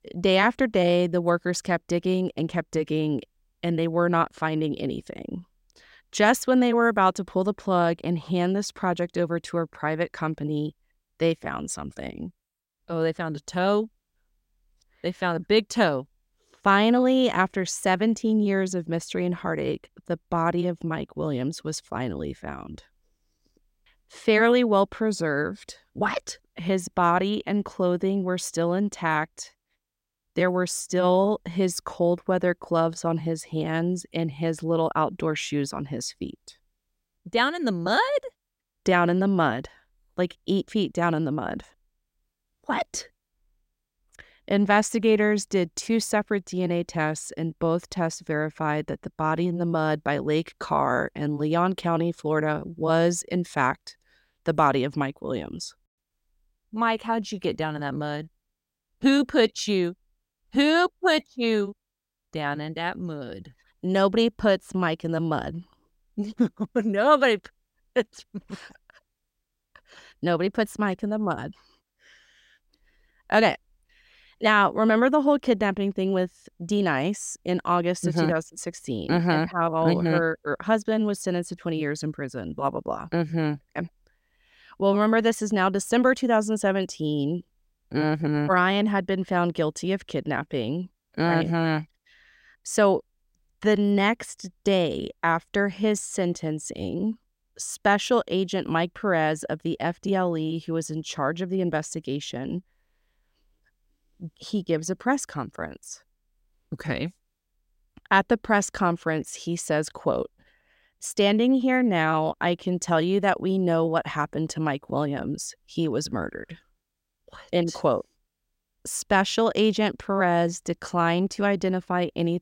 Day after day, the workers kept digging and kept digging, and they were not finding anything. Just when they were about to pull the plug and hand this project over to a private company, they found something. Oh, they found a toe? They found a big toe. Finally, after 17 years of mystery and heartache, the body of Mike Williams was finally found. Fairly well preserved. What? His body and clothing were still intact. There were still his cold-weather gloves on his hands and his little outdoor shoes on his feet. Down in the mud? Down in the mud, like 8 feet down in the mud. What? Investigators did two separate DNA tests and both tests verified that the body in the mud by Lake Carr in Leon County, Florida was in fact the body of Mike Williams. Mike, how'd you get down in that mud? Who put you who put you down in that mood? Nobody puts Mike in the mud. Nobody, put... Nobody puts Mike in the mud. Okay. Now, remember the whole kidnapping thing with D Nice in August of 2016? Mm-hmm. Mm-hmm. And how mm-hmm. her, her husband was sentenced to 20 years in prison, blah, blah, blah. Mm-hmm. Okay. Well, remember, this is now December 2017. Mm-hmm. Brian had been found guilty of kidnapping. Mm-hmm. Right? So the next day after his sentencing, special agent Mike Perez of the FDLE, who was in charge of the investigation, he gives a press conference. Okay. At the press conference, he says, quote, standing here now, I can tell you that we know what happened to Mike Williams. He was murdered. End quote. "Special agent Perez declined to identify